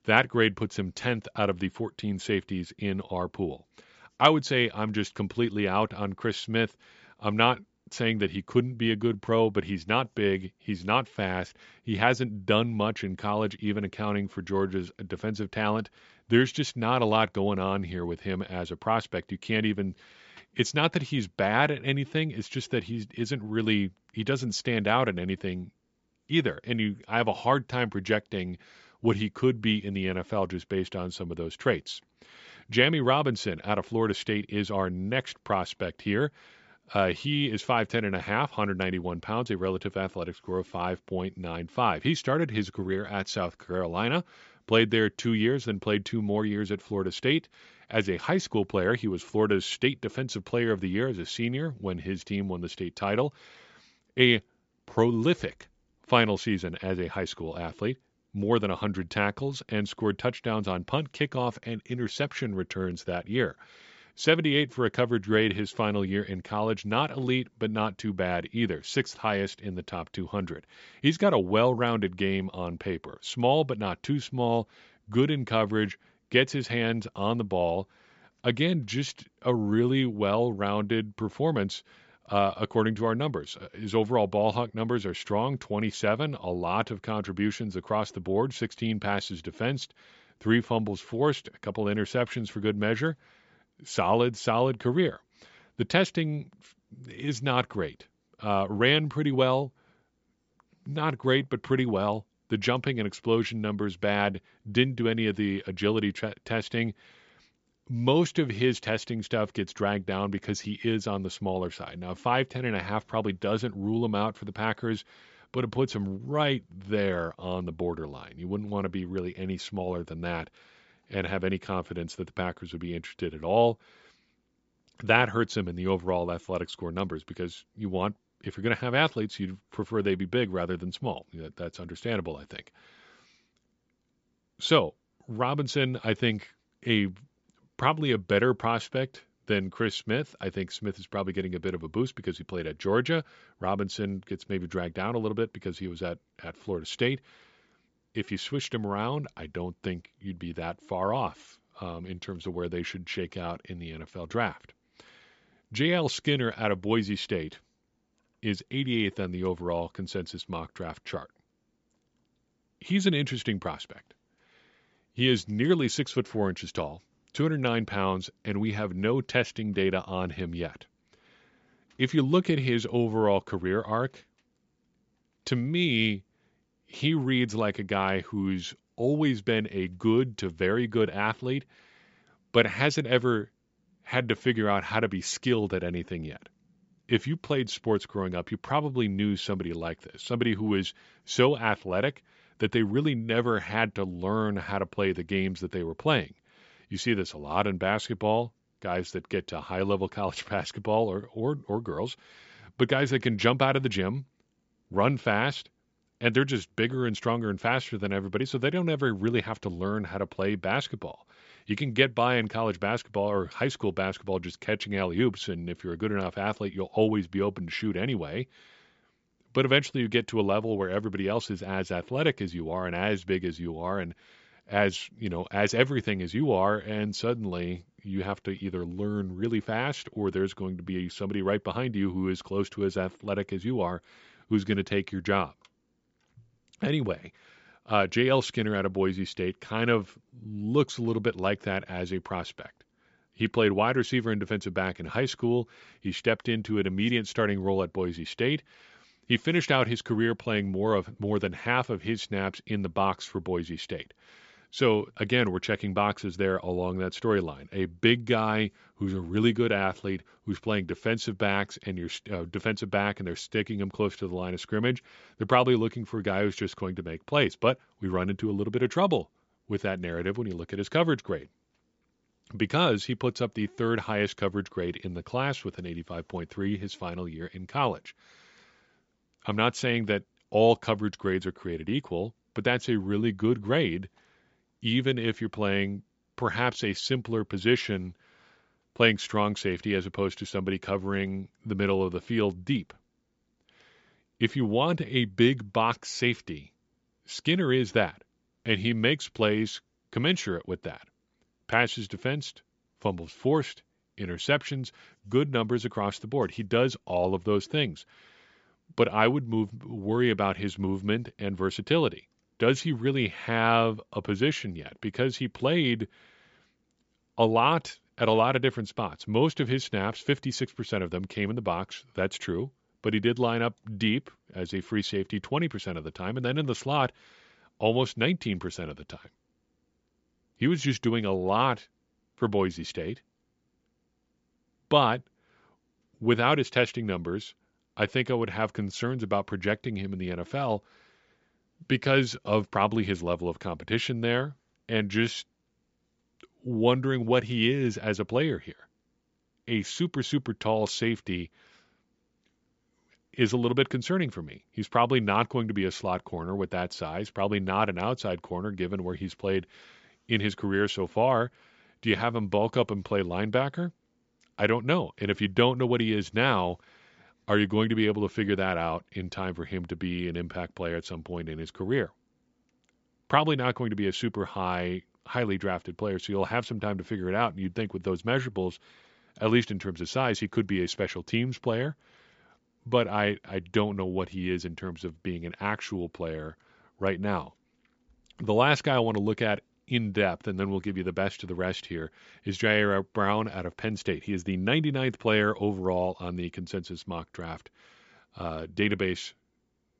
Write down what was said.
That grade puts him 10th out of the 14 safeties in our pool. I would say I'm just completely out on Chris Smith. I'm not saying that he couldn't be a good pro, but he's not big, he's not fast, he hasn't done much in college even accounting for Georgia's defensive talent. There's just not a lot going on here with him as a prospect. You can't even It's not that he's bad at anything, it's just that he isn't really he doesn't stand out in anything either. And you I have a hard time projecting what he could be in the nfl just based on some of those traits jamie robinson out of florida state is our next prospect here uh, he is 5'10 and a half 191 pounds a relative athletic score of 5.95 he started his career at south carolina played there two years then played two more years at florida state as a high school player he was florida's state defensive player of the year as a senior when his team won the state title a prolific final season as a high school athlete more than 100 tackles, and scored touchdowns on punt, kickoff, and interception returns that year. 78 for a coverage rate his final year in college. Not elite, but not too bad either. Sixth highest in the top 200. He's got a well-rounded game on paper. Small, but not too small. Good in coverage. Gets his hands on the ball. Again, just a really well-rounded performance. Uh, according to our numbers, uh, his overall ball hawk numbers are strong. Twenty-seven, a lot of contributions across the board. Sixteen passes defensed, three fumbles forced, a couple of interceptions for good measure. Solid, solid career. The testing f- is not great. Uh, ran pretty well, not great but pretty well. The jumping and explosion numbers bad. Didn't do any of the agility tra- testing. Most of his testing stuff gets dragged down because he is on the smaller side. Now, 5'10 and a half probably doesn't rule him out for the Packers, but it puts him right there on the borderline. You wouldn't want to be really any smaller than that and have any confidence that the Packers would be interested at all. That hurts him in the overall athletic score numbers because you want, if you're going to have athletes, you'd prefer they be big rather than small. That's understandable, I think. So, Robinson, I think, a Probably a better prospect than Chris Smith. I think Smith is probably getting a bit of a boost because he played at Georgia. Robinson gets maybe dragged down a little bit because he was at, at Florida State. If you switched him around, I don't think you'd be that far off um, in terms of where they should shake out in the NFL draft. JL Skinner out of Boise State is 88th on the overall consensus mock draft chart. He's an interesting prospect. He is nearly six foot four inches tall. 209 pounds, and we have no testing data on him yet. If you look at his overall career arc, to me, he reads like a guy who's always been a good to very good athlete, but hasn't ever had to figure out how to be skilled at anything yet. If you played sports growing up, you probably knew somebody like this somebody who was so athletic that they really never had to learn how to play the games that they were playing. You see this a lot in basketball, guys that get to high level college basketball or, or or girls, but guys that can jump out of the gym, run fast, and they're just bigger and stronger and faster than everybody, so they don't ever really have to learn how to play basketball. You can get by in college basketball or high school basketball just catching alley oops, and if you're a good enough athlete, you'll always be open to shoot anyway. But eventually you get to a level where everybody else is as athletic as you are and as big as you are and as you know as everything as you are, and suddenly you have to either learn really fast or there's going to be somebody right behind you who is close to as athletic as you are who's going to take your job. Anyway, uh, J.L Skinner out of Boise State kind of looks a little bit like that as a prospect. He played wide receiver and defensive back in high school. he stepped into an immediate starting role at Boise State. He finished out his career playing more of more than half of his snaps in the box for Boise State so again, we're checking boxes there along that storyline. a big guy who's a really good athlete, who's playing defensive backs and you're, uh, defensive back, and they're sticking him close to the line of scrimmage. they're probably looking for a guy who's just going to make plays. but we run into a little bit of trouble with that narrative when you look at his coverage grade. because he puts up the third highest coverage grade in the class with an 85.3 his final year in college. i'm not saying that all coverage grades are created equal, but that's a really good grade. Even if you're playing perhaps a simpler position, playing strong safety as opposed to somebody covering the middle of the field deep. If you want a big box safety, Skinner is that. And he makes plays commensurate with that. Passes defensed, fumbles forced, interceptions, good numbers across the board. He does all of those things. But I would move, worry about his movement and versatility. Does he really have a position yet? Because he played a lot at a lot of different spots. Most of his snaps, 56% of them, came in the box. That's true. But he did line up deep as a free safety 20% of the time and then in the slot almost 19% of the time. He was just doing a lot for Boise State. But without his testing numbers, I think I would have concerns about projecting him in the NFL. Because of probably his level of competition there and just wondering what he is as a player here. A super, super tall safety is a little bit concerning for me. He's probably not going to be a slot corner with that size, probably not an outside corner given where he's played in his career so far. Do you have him bulk up and play linebacker? I don't know. And if you don't know what he is now, are you going to be able to figure that out in time for him to be an impact player at some point in his career probably not going to be a super high highly drafted player so you'll have some time to figure it out and you'd think with those measurables at least in terms of size he could be a special teams player but i i don't know what he is in terms of being an actual player right now the last guy i want to look at in-depth, and then we'll give you the best of the rest here, is Jaira Brown out of Penn State. He is the 99th player overall on the consensus mock draft uh, database